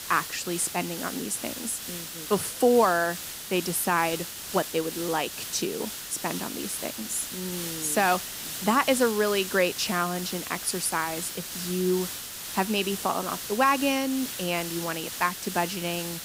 actually spending on these things mm-hmm. before they decide. What they would like to spend on these things. Mm-hmm. So, that is a really great challenge and exercise if you have maybe fallen off the wagon and you want to get back to budgeting.